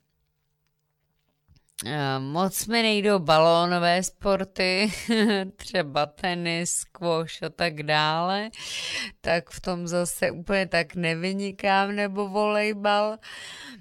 Moc mi nejdou balónové sporty, třeba tenis, quoš, a tak dále. Tak v tom zase úplně tak nevynikám, nebo volejbal.